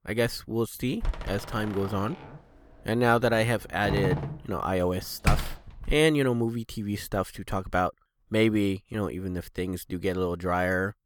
I guess we'll see as time goes on. And now that I have added, you know, iOS stuff and, you know, movie TV stuff to talk about, maybe, you know, even if things do get a little drier